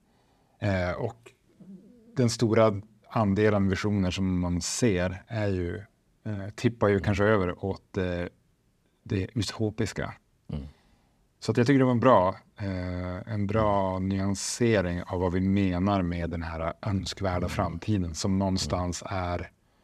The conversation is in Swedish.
Eh, och den stora andelen visioner som man ser är ju, eh, tippar ju mm. kanske över åt eh, det utopiska. Mm. Så att jag tycker det var en bra, eh, en bra mm. nyansering av vad vi menar med den här önskvärda mm. framtiden som någonstans mm. är